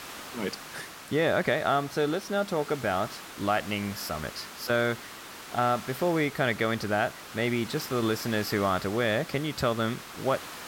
Right. Yeah, okay. Um so let's now talk about Lightning Summit. So uh, before we kind of go into that, maybe just for the listeners who aren't aware, can you tell them what